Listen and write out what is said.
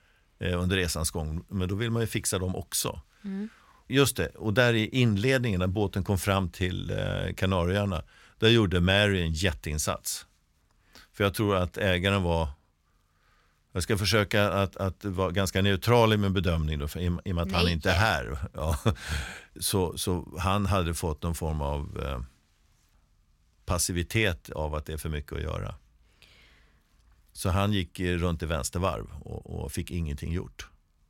under resans gång. Men då vill man ju fixa dem också. Mm. Just det, och där i inledningen när båten kom fram till Kanarierna, Där gjorde Mary en jätteinsats. För jag tror att ägarna var jag ska försöka att, att vara ganska neutral i min bedömning då, i, i och med att Nej. han inte är här. Ja. Så, så han hade fått någon form av eh, passivitet av att det är för mycket att göra. Så han gick runt i vänstervarv och, och fick ingenting gjort.